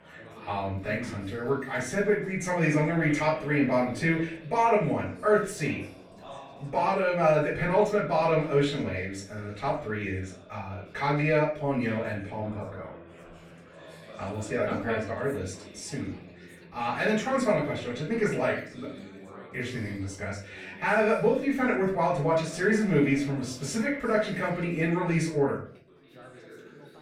Um thanks, mm-hmm. Hunter. We're, I said we'd read some of these. I'm gonna read top three and bottom two. Bottom one, Earth Sea, bottom, uh, the penultimate bottom ocean waves, and then the top three is uh kaguya Ponio, and Palm Poco. Uh, we'll see how that okay. compares to our list soon. Uh, and then tron's final question, which i think is like interesting thing to discuss. have both of you found it worthwhile to watch a series of movies from a specific production company in release order?